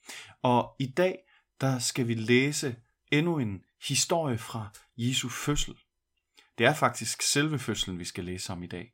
Og i dag, der skal vi læse endnu en historie fra Jesu fødsel. Det er faktisk selve fødslen, vi skal læse om i dag.